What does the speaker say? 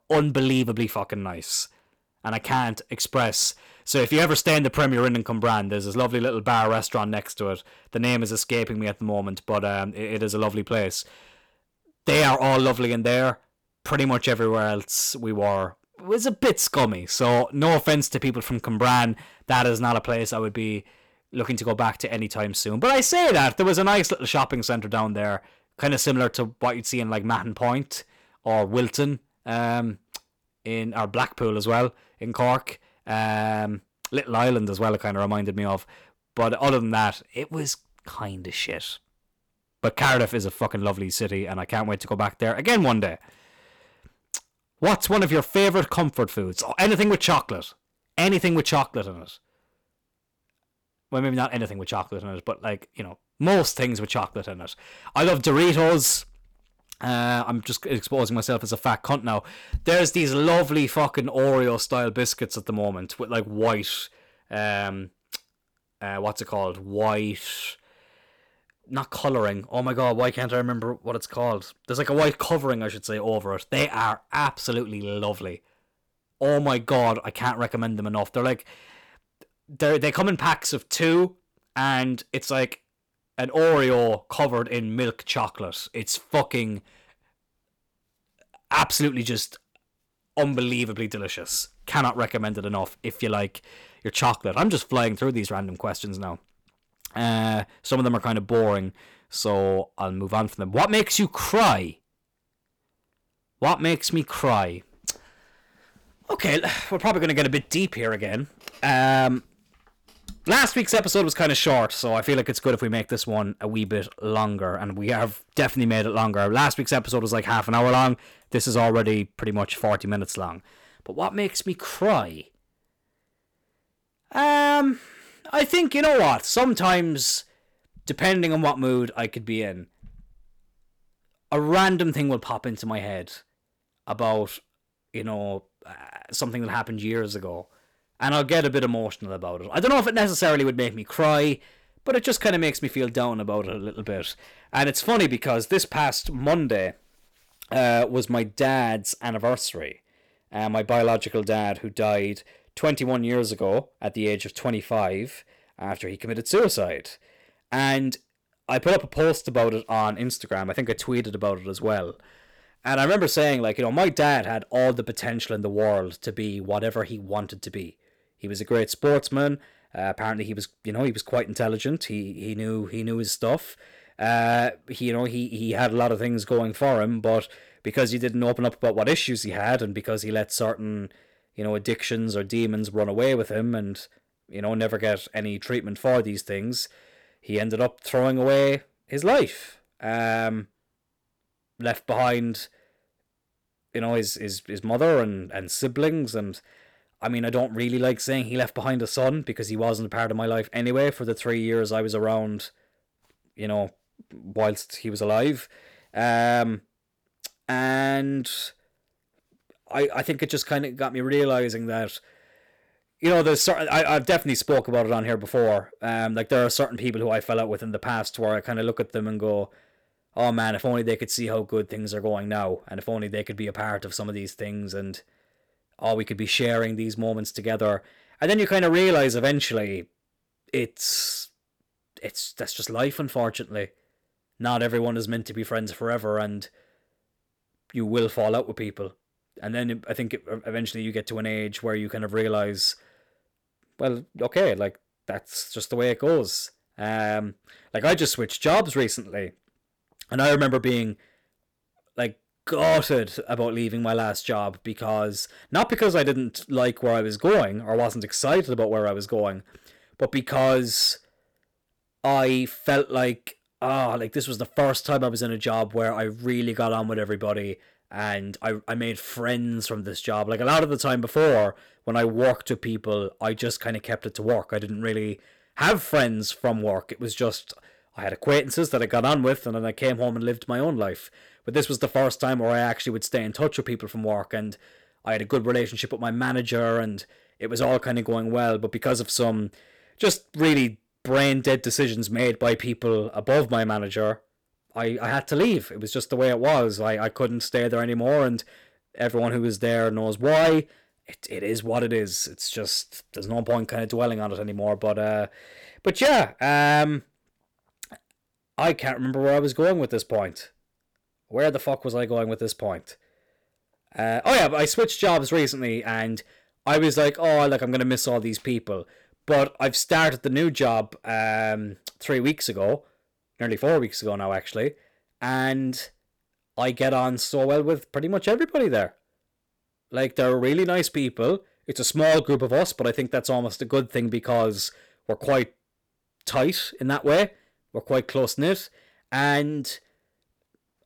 unbelievably fucking nice. And I can't express. So, if you ever stay in the Premier Inn in Cumbran, there's this lovely little bar restaurant next to it. The name is escaping me at the moment, but um, it is a lovely place. They are all lovely in there. Pretty much everywhere else we were it was a bit scummy. So, no offense to people from Cumbran, that is not a place I would be looking to go back to anytime soon. But I say that there was a nice little shopping centre down there, kind of similar to what you'd see in like Matten Point or wilton um, in our blackpool as well in cork um, little island as well it kind of reminded me of but other than that it was kind of shit but cardiff is a fucking lovely city and i can't wait to go back there again one day what's one of your favourite comfort foods oh, anything with chocolate anything with chocolate in it well maybe not anything with chocolate in it but like you know most things with chocolate in it i love doritos uh, i'm just exposing myself as a fat cunt now there's these lovely fucking oreo style biscuits at the moment with like white um uh what's it called white not colouring oh my god why can't i remember what it's called there's like a white covering i should say over it they are absolutely lovely oh my god i can't recommend them enough they're like they they come in packs of two and it's like an Oreo covered in milk chocolate. It's fucking absolutely just unbelievably delicious. Cannot recommend it enough if you like your chocolate. I'm just flying through these random questions now. Uh, some of them are kind of boring, so I'll move on from them. What makes you cry? What makes me cry? Okay, we're probably going to get a bit deep here again. Um,. Last week's episode was kind of short so I feel like it's good if we make this one a wee bit longer and we have definitely made it longer last week's episode was like half an hour long this is already pretty much 40 minutes long but what makes me cry um I think you know what sometimes depending on what mood I could be in a random thing will pop into my head about you know uh, something that happened years ago and I'll get a bit emotional about it. I don't know if it necessarily would make me cry, but it just kind of makes me feel down about it a little bit. And it's funny because this past Monday uh, was my dad's anniversary. Uh, my biological dad, who died 21 years ago at the age of 25 after he committed suicide. And I put up a post about it on Instagram. I think I tweeted about it as well. And I remember saying, like, you know, my dad had all the potential in the world to be whatever he wanted to be he was a great sportsman uh, apparently he was you know he was quite intelligent he he knew he knew his stuff uh, he, you know he, he had a lot of things going for him but because he didn't open up about what issues he had and because he let certain you know addictions or demons run away with him and you know never get any treatment for these things he ended up throwing away his life um, left behind you know his, his his mother and and siblings and I mean, I don't really like saying he left behind a son because he wasn't a part of my life anyway, for the three years I was around, you know, whilst he was alive. Um, and I, I think it just kinda of got me realising that you know, there's certain I, I've definitely spoke about it on here before. Um like there are certain people who I fell out with in the past where I kinda of look at them and go, Oh man, if only they could see how good things are going now. And if only they could be a part of some of these things and Oh, we could be sharing these moments together, and then you kind of realize eventually, it's it's that's just life, unfortunately. Not everyone is meant to be friends forever, and you will fall out with people. And then I think eventually you get to an age where you kind of realize, well, okay, like that's just the way it goes. Um, like I just switched jobs recently, and I remember being, like about leaving my last job because not because i didn't like where i was going or wasn't excited about where i was going but because i felt like ah oh, like this was the first time i was in a job where i really got on with everybody and i, I made friends from this job like a lot of the time before when i worked with people i just kind of kept it to work i didn't really have friends from work it was just i had acquaintances that i got on with and then i came home and lived my own life but this was the first time where I actually would stay in touch with people from work and I had a good relationship with my manager and it was all kind of going well but because of some just really brain dead decisions made by people above my manager I, I had to leave it was just the way it was I, I couldn't stay there anymore and everyone who was there knows why it, it is what it is it's just there's no point kind of dwelling on it anymore but uh but yeah um I can't remember where I was going with this point. Where the fuck was I going with this point? Uh, oh, yeah, I switched jobs recently and I was like, oh, look, like I'm going to miss all these people. But I've started the new job um, three weeks ago, nearly four weeks ago now, actually. And I get on so well with pretty much everybody there. Like, they're really nice people. It's a small group of us, but I think that's almost a good thing because we're quite tight in that way. We're quite close knit. And.